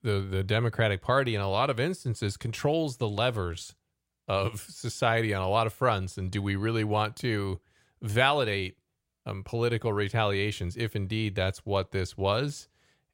the Democratic Party in a lot of instances controls the levers of society on a lot of fronts, and do we really want to validate um, political retaliations if indeed that's what this was?